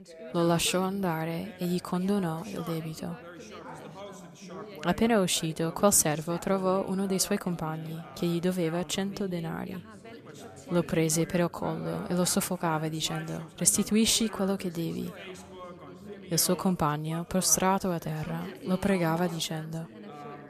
lo lasciò andare e gli condonò il debito. Appena uscito, quel servo trovò uno dei suoi compagni, che gli doveva cento denari. Lo prese per occollo e lo soffocava dicendo, restituisci quello che devi. Il suo compagno, prostrato a terra, lo pregava dicendo,